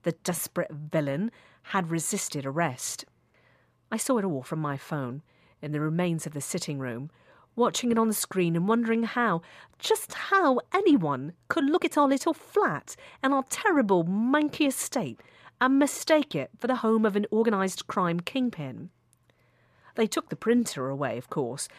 the desperate villain, had resisted arrest. I saw it all from my phone in the remains of the sitting room watching it on the screen and wondering how just how anyone could look at our little flat and our terrible monkey estate and mistake it for the home of an organised crime kingpin. they took the printer away of course